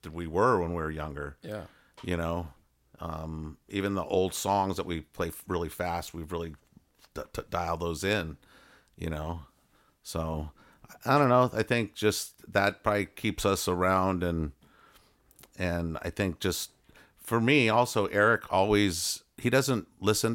we were when we were younger yeah you know um, even the old songs that we play really fast, we've really d- d- dialed those in, you know. So I-, I don't know. I think just that probably keeps us around, and and I think just for me, also Eric always he doesn't listen